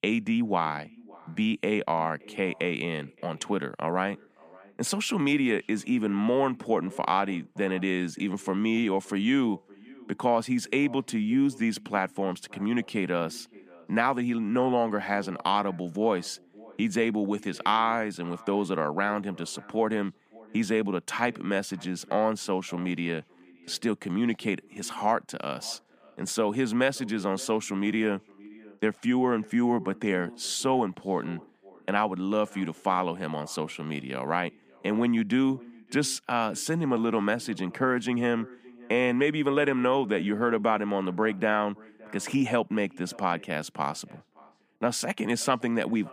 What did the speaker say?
A-D-Y-B-A-R-K-A-N on Twitter. All right. And social media is even more important for Audi than it is even for me or for you. Because he's able to use these platforms to communicate us, now that he no longer has an audible voice, he's able with his eyes and with those that are around him to support him. He's able to type messages on social media to still communicate his heart to us. And so his messages on social media, they're fewer and fewer, but they're so important. And I would love for you to follow him on social media. All right, and when you do, just uh, send him a little message encouraging him. And maybe even let him know that you heard about him on The Breakdown because he helped make this podcast possible. Now, second is something that we've